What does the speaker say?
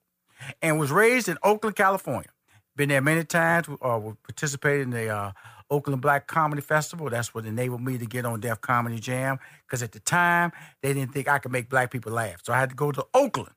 and was raised in Oakland, California. Been there many times, uh, participated in the uh, Oakland Black Comedy Festival. That's what enabled me to get on Deaf Comedy Jam because at the time they didn't think I could make black people laugh. So I had to go to